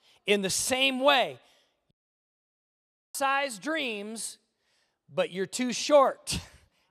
In the same way, sized dreams, but you're too short